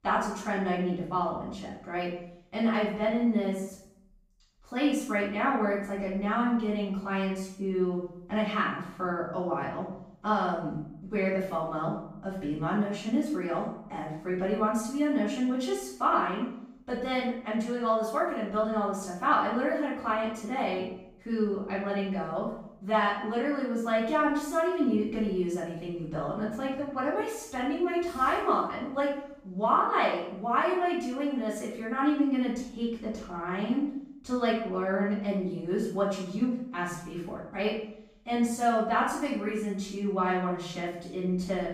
that's a trend i need to follow and shift right and i've been in this place right now where it's like a, now i'm getting clients who and i have for a while um where the FOMO of being on Notion is real. Everybody wants to be on Notion, which is fine, but then I'm doing all this work and I'm building all this stuff out. I literally had a client today who I'm letting go that literally was like, yeah, I'm just not even u- gonna use anything you built. And it's like, what am I spending my time on? Like, why, why am I doing this if you're not even gonna take the time to like learn and use what you've asked me for, right? And so that's a big reason too why I want to shift into